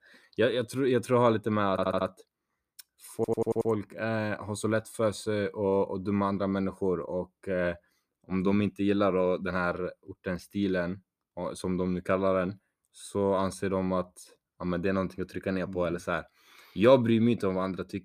Jag, jag, tror, jag tror jag har lite med att folk är, har så lätt för sig och, och dumma andra människor. Och, om de inte gillar då den här ortenstilen, som de nu kallar den, så anser de att ja, men det är någonting att trycka ner på eller så här. Jag bryr mig inte om vad andra